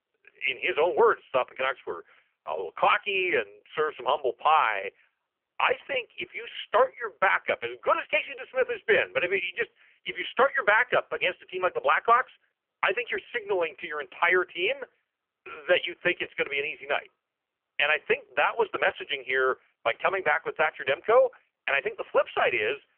in his own words, thought the Canucks were. A little cocky and serve some humble pie. I think if you start your backup as good as Casey Desmith has been, but if you just if you start your backup against a team like the Blackhawks, I think you're signaling to your entire team that you think it's going to be an easy night. And I think that was the messaging here by coming back with Thatcher Demko. And I think the flip side is